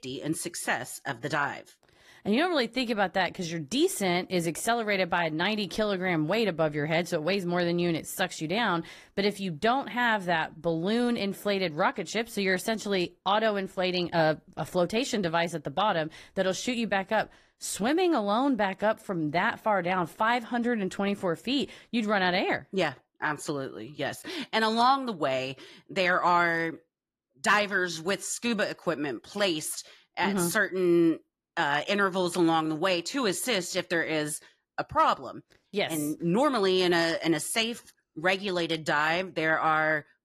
and success of the dive. And you don't really think about that because your descent is accelerated by a 90 kilogram weight above your head. So it weighs more than you and it sucks you down. But if you don't have that balloon inflated rocket ship, so you're essentially auto inflating a, a flotation device at the bottom that'll shoot you back up, swimming alone back up from that far down, 524 feet, you'd run out of air. Yeah. Absolutely, yes. And along the way, there are divers with scuba equipment placed at mm-hmm. certain uh, intervals along the way to assist if there is a problem. Yes, and normally in a in a safe, regulated dive, there are.